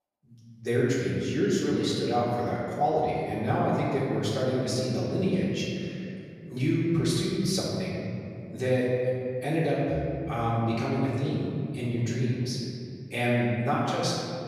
their dreams yours really stood out for that quality and now i think that we're starting to see the lineage you pursued something that ended up um, becoming a theme in your dreams and not just